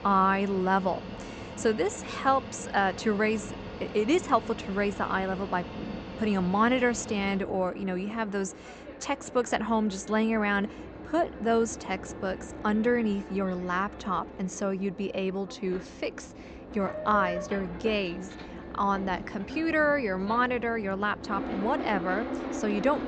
eye level. so this helps uh, to raise, it is helpful to raise the eye level by putting a monitor stand or you know, you have those textbooks at home just laying around. Put those textbooks underneath your laptop, and so you'd be able to fix your eyes, your gaze, on that computer, your monitor, your laptop, whatever, so you don't